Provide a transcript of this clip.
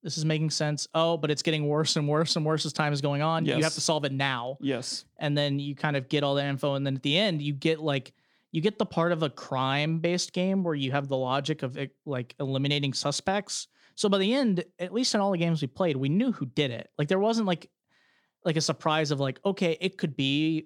this is making sense. Oh, but it's getting worse and worse and worse as time is going on. Yes. You have to solve it now. Yes. And then you kind of get all the info and then at the end you get like you get the part of a crime-based game where you have the logic of it, like eliminating suspects. So by the end, at least in all the games we played, we knew who did it. Like there wasn't like like a surprise of like, "Okay, it could be